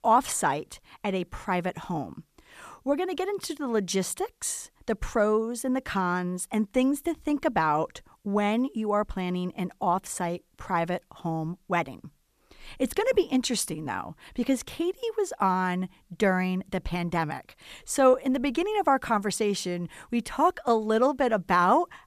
off site at a private home. We're gonna get into the logistics, the pros and the cons, and things to think about when you are planning an off-site private home wedding. It's gonna be interesting though, because Katie was on during the pandemic. So in the beginning of our conversation, we talk a little bit about